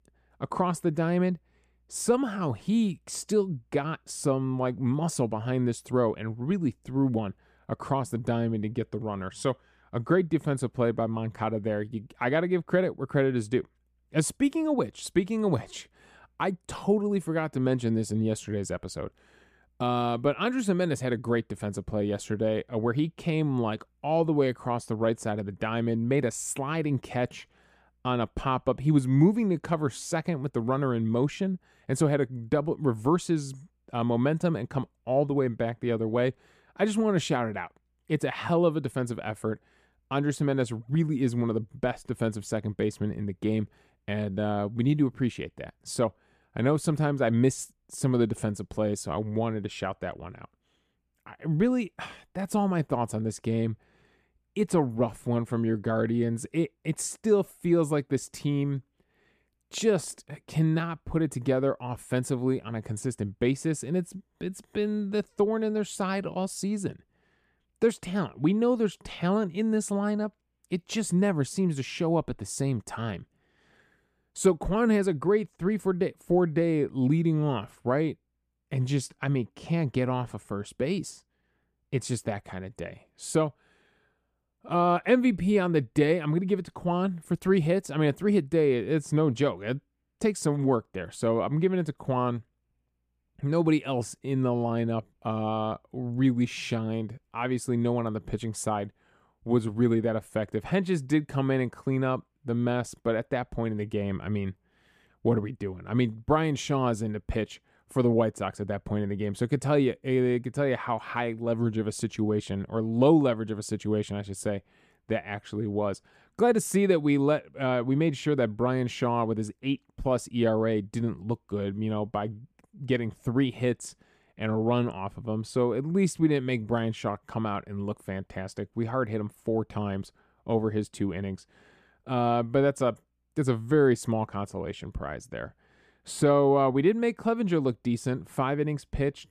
across the diamond. Somehow he still got some like muscle behind this throw and really threw one across the diamond to get the runner. So, a great defensive play by Moncada there. You, I got to give credit where credit is due. As speaking of which, speaking of which, I totally forgot to mention this in yesterday's episode, uh, but Andres Jimenez had a great defensive play yesterday, uh, where he came like all the way across the right side of the diamond, made a sliding catch on a pop up. He was moving to cover second with the runner in motion, and so had a double reverses uh, momentum and come all the way back the other way. I just want to shout it out. It's a hell of a defensive effort. Andres Jimenez really is one of the best defensive second basemen in the game, and uh, we need to appreciate that. So. I know sometimes I miss some of the defensive plays, so I wanted to shout that one out. I really, that's all my thoughts on this game. It's a rough one from your Guardians. It, it still feels like this team just cannot put it together offensively on a consistent basis, and its it's been the thorn in their side all season. There's talent. We know there's talent in this lineup, it just never seems to show up at the same time. So Kwan has a great three for day, four day leading off, right, and just I mean can't get off a of first base. It's just that kind of day. So uh, MVP on the day, I'm gonna give it to Kwan for three hits. I mean a three hit day, it's no joke. It takes some work there. So I'm giving it to Kwan. Nobody else in the lineup uh really shined. Obviously, no one on the pitching side was really that effective. Hedges did come in and clean up. The mess, but at that point in the game, I mean, what are we doing? I mean, Brian Shaw is in the pitch for the White Sox at that point in the game. So it could tell you it could tell you how high leverage of a situation or low leverage of a situation, I should say, that actually was. Glad to see that we let uh, we made sure that Brian Shaw with his eight plus ERA didn't look good, you know, by getting three hits and a run off of him. So at least we didn't make Brian Shaw come out and look fantastic. We hard hit him four times over his two innings. Uh, but that's a that's a very small consolation prize there. So uh, we did make Clevenger look decent. Five innings pitch,